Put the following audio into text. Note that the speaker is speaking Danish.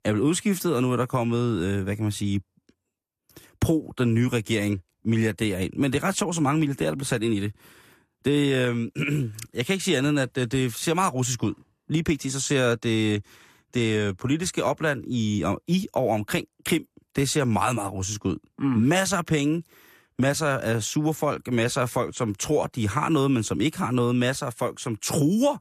er blevet udskiftet, og nu er der kommet, øh, hvad kan man sige pro den nye regering, milliardærer ind. Men det er ret sjov, så mange milliardærer, der bliver sat ind i det. det øh, jeg kan ikke sige andet, end at det, det ser meget russisk ud. Lige pt. så ser det, det politiske opland, i i og omkring Krim, det ser meget, meget russisk ud. Mm. Masser af penge, masser af superfolk, masser af folk, som tror, de har noget, men som ikke har noget. Masser af folk, som tror